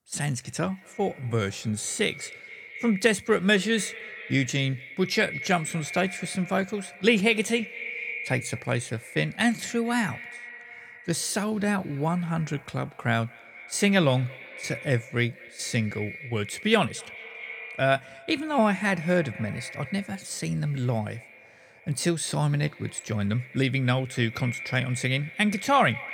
sans guitar for version six from Desperate Measures. Eugene Butcher jumps on stage for some vocals. Lee Hegarty takes the place of Finn. And throughout the sold out 100 Club crowd, sing along to every single word. To be honest, Uh, even though I had heard of Menace, I'd never seen them live until Simon Edwards joined them, leaving Noel to concentrate on singing and guitaring.